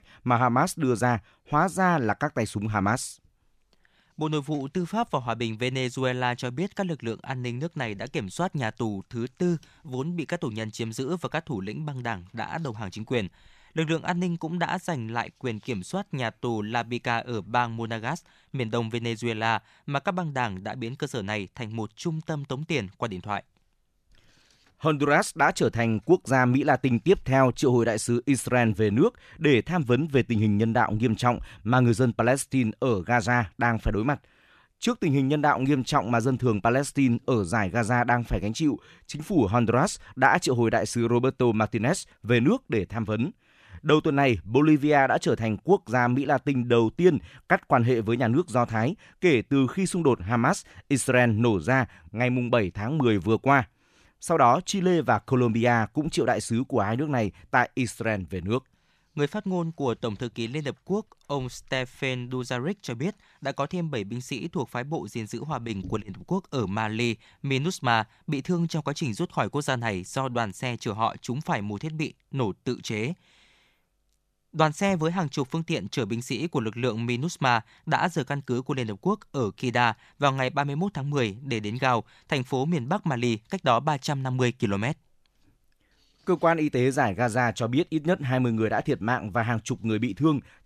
mà Hamas đưa ra hóa ra là các tay súng Hamas. Bộ Nội vụ Tư pháp và Hòa bình Venezuela cho biết các lực lượng an ninh nước này đã kiểm soát nhà tù thứ tư vốn bị các tù nhân chiếm giữ và các thủ lĩnh băng đảng đã đầu hàng chính quyền. Lực lượng an ninh cũng đã giành lại quyền kiểm soát nhà tù Labica ở bang Monagas, miền đông Venezuela, mà các băng đảng đã biến cơ sở này thành một trung tâm tống tiền qua điện thoại. Honduras đã trở thành quốc gia Mỹ Latin tiếp theo triệu hồi đại sứ Israel về nước để tham vấn về tình hình nhân đạo nghiêm trọng mà người dân Palestine ở Gaza đang phải đối mặt. Trước tình hình nhân đạo nghiêm trọng mà dân thường Palestine ở giải Gaza đang phải gánh chịu, chính phủ Honduras đã triệu hồi đại sứ Roberto Martinez về nước để tham vấn. Đầu tuần này, Bolivia đã trở thành quốc gia Mỹ Latin đầu tiên cắt quan hệ với nhà nước Do Thái kể từ khi xung đột Hamas-Israel nổ ra ngày 7 tháng 10 vừa qua. Sau đó, Chile và Colombia cũng triệu đại sứ của hai nước này tại Israel về nước. Người phát ngôn của Tổng thư ký Liên Hợp Quốc, ông Stephen Dujarric cho biết đã có thêm 7 binh sĩ thuộc Phái bộ gìn giữ Hòa bình của Liên Hợp Quốc ở Mali, Minusma, bị thương trong quá trình rút khỏi quốc gia này do đoàn xe chở họ chúng phải mua thiết bị nổ tự chế. Đoàn xe với hàng chục phương tiện chở binh sĩ của lực lượng MINUSMA đã rời căn cứ của Liên Hợp Quốc ở Kida vào ngày 31 tháng 10 để đến Gao, thành phố miền Bắc Mali, cách đó 350 km. Cơ quan Y tế Giải Gaza cho biết ít nhất 20 người đã thiệt mạng và hàng chục người bị thương